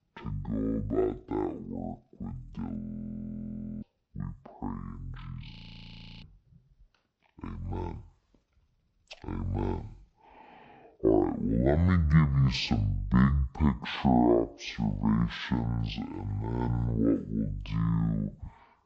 to go about that work with diligence. We pray in Jesus' name. Amen. Amen. All right, well, let me give you some big picture observations. And then what we'll do